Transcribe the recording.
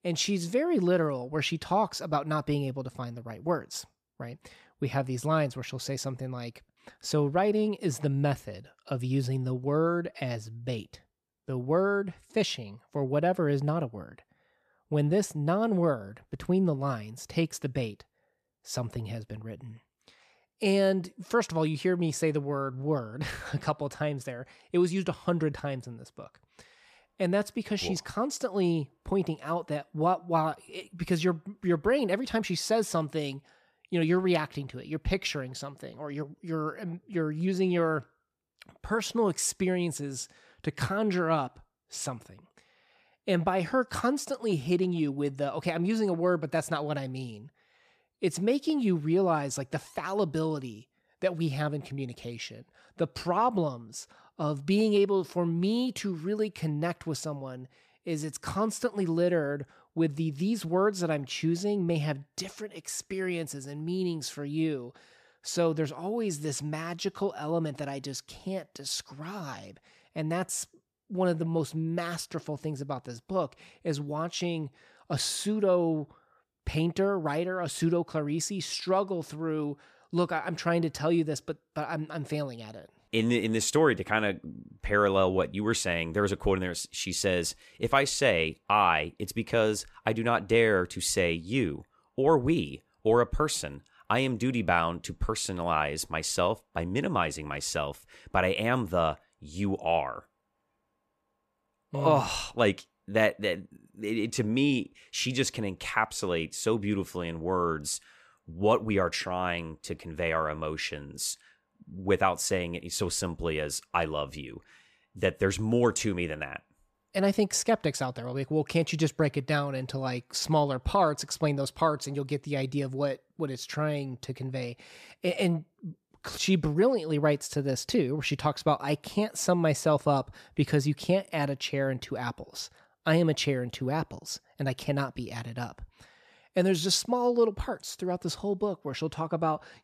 And she's very literal where she talks about not being able to find the right words, right? We have these lines where she'll say something like So, writing is the method of using the word as bait, the word fishing for whatever is not a word. When this non-word between the lines takes the bait, something has been written. And first of all, you hear me say the word "word" a couple of times. There, it was used a hundred times in this book, and that's because cool. she's constantly pointing out that what, why? Because your your brain, every time she says something, you know, you're reacting to it. You're picturing something, or you're you're you're using your personal experiences to conjure up something. And by her constantly hitting you with the, okay, I'm using a word, but that's not what I mean, it's making you realize like the fallibility that we have in communication. The problems of being able for me to really connect with someone is it's constantly littered with the, these words that I'm choosing may have different experiences and meanings for you. So there's always this magical element that I just can't describe. And that's, one of the most masterful things about this book is watching a pseudo painter, writer, a pseudo Clarice struggle through. Look, I- I'm trying to tell you this, but, but I'm-, I'm failing at it. In, the, in this story, to kind of parallel what you were saying, there was a quote in there. She says, If I say I, it's because I do not dare to say you or we or a person. I am duty bound to personalize myself by minimizing myself, but I am the you are. Mm-hmm. oh like that that it, it, to me she just can encapsulate so beautifully in words what we are trying to convey our emotions without saying it so simply as i love you that there's more to me than that and i think skeptics out there will be like well can't you just break it down into like smaller parts explain those parts and you'll get the idea of what what it's trying to convey and, and she brilliantly writes to this too, where she talks about, I can't sum myself up because you can't add a chair and two apples. I am a chair and two apples, and I cannot be added up. And there's just small little parts throughout this whole book where she'll talk about,